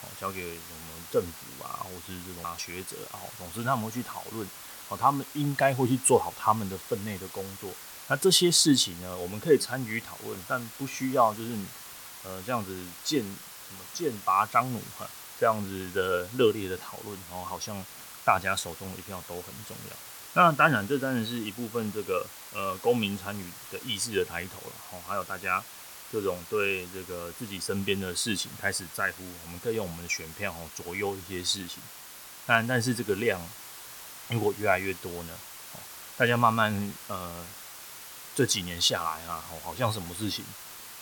哦，交给什么政府啊，或是这种啊学者啊，总之他们会去讨论哦，他们应该会去做好他们的分内的工作。那这些事情呢，我们可以参与讨论，但不需要就是呃这样子剑什么剑拔张弩哈，这样子的热烈的讨论，然后好像大家手中的一票都很重要。那当然，这当然是一部分这个呃公民参与的意识的抬头了哦，还有大家。各种对这个自己身边的事情开始在乎，我们可以用我们的选票哦左右一些事情。但但是这个量如果越来越多呢？哦，大家慢慢呃这几年下来啊，哦好像什么事情